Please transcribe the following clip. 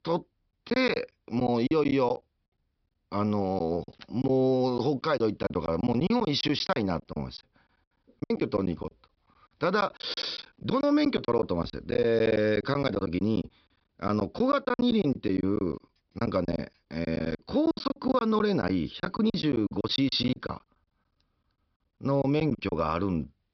取って、もういよいよ、あのー、もう北海道行ったりとか、もう日本一周したいなと思いました。免許取りに行こうと。ただ、どの免許取ろうと思いました。で、考えたときに、あの、小型二輪っていう、なんかね、えー、高速は乗れない 125cc 以下の免許があるん